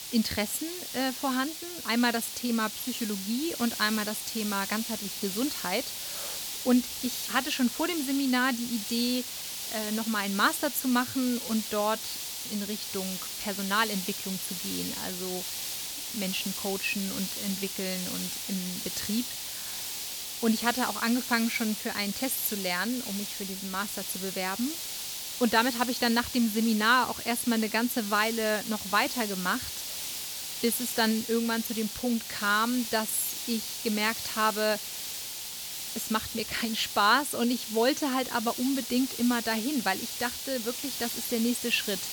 Interessen äh, vorhanden. Einmal das Thema Psychologie und einmal das Thema ganzheitliche Gesundheit und ich hatte schon vor dem Seminar die Idee noch mal einen Master zu machen und dort in Richtung Personalentwicklung zu gehen, also Menschen coachen und entwickeln und im Betrieb. Und ich hatte auch angefangen schon für einen Test zu lernen, um mich für diesen Master zu bewerben. Und damit habe ich dann nach dem Seminar auch erstmal eine ganze Weile noch weitergemacht, bis es dann irgendwann zu dem Punkt kam, dass ich gemerkt habe, es macht mir keinen Spaß und ich wollte halt aber unbedingt immer dahin, weil ich dachte wirklich, das ist der nächste Schritt.